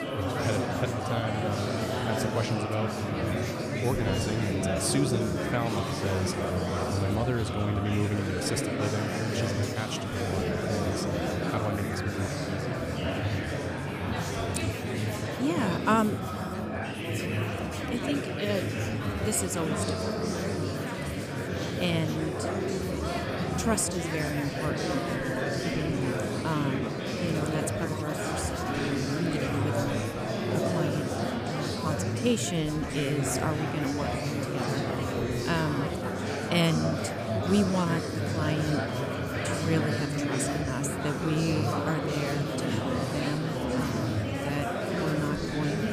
you know, ahead of, ahead of the time uh, have some questions about organizing. And uh, Susan in Falmouth says, Well, my mother is going to be moving into assisted living. She's attached to a lot of her things. And how do I make this move easy for her? Yeah. Um, I think uh, this is always difficult. Um, and trust is very important. To begin with, um, you know, and that's part of our first um, meeting with um, a client during consultation is, are we going to work well together? Um, and we want the client to really have trust in us that we are there to help them, um, that we're not going